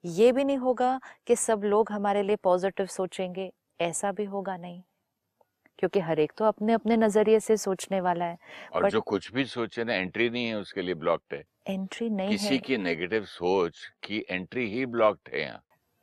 ये भी नहीं होगा कि सब लोग हमारे लिए पॉजिटिव सोचेंगे ऐसा भी होगा नहीं क्योंकि हर एक तो अपने अपने नजरिए से सोचने वाला है और बत, जो कुछ भी सोचे ना एंट्री नहीं है उसके लिए ब्लॉक्ट है एंट्री नहीं ब्लॉक्ट है यहाँ